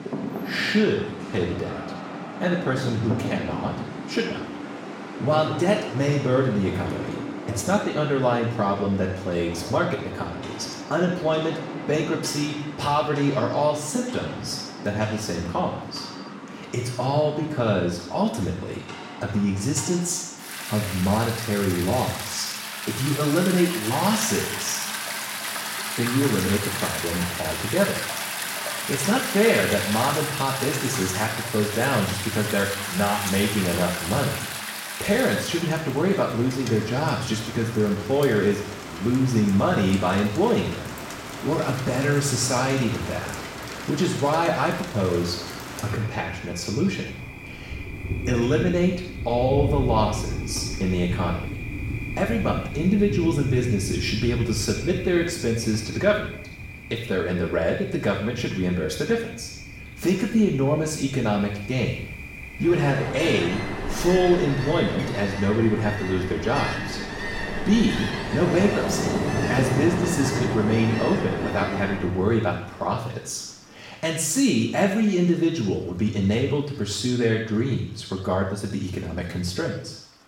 should pay the debt, and the person who cannot should not. While debt may burden the economy, it's not the underlying problem that plagues market economies. Unemployment, bankruptcy, poverty are all symptoms that have the same cause. It's all because, ultimately, of the existence. Of monetary loss. If you eliminate losses, then you eliminate the problem altogether. It's not fair that mom and pop businesses have to close down just because they're not making enough money. Parents shouldn't have to worry about losing their jobs just because their employer is losing money by employing them. We're a better society than that, which is why I propose a compassionate solution. Eliminate all the losses in the economy. Every month, individuals and businesses should be able to submit their expenses to the government. If they're in the red, the government should reimburse the difference. Think of the enormous economic gain. You would have A, full employment, as nobody would have to lose their jobs, B, no bankruptcy, as businesses could remain open without having to worry about profits. And see, every individual would be enabled to pursue their dreams regardless of the economic constraints.